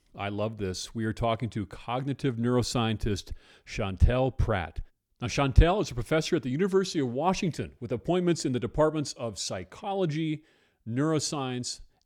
I love this. We are talking to cognitive neuroscientist Chantel Pratt. Now, Chantel is a professor at the University of Washington with appointments in the departments of psychology, neuroscience.